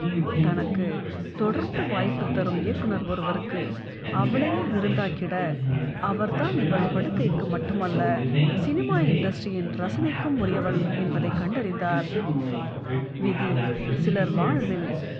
தனக்கு தொடர்ந்து வாய்ப்பு தரும் இயக்குனர் ஒருவருக்கு அவளையே விருந்தாக்கிட அவர்தான் இவள் படுக்கைக்கு மட்டுமல்ல சினிமா இண்டஸ்ட்ரியின் ரசனைக்கும் உரியவள் என்பதை கண்டறிந்தார் விதி சிலர் வாழ்வில்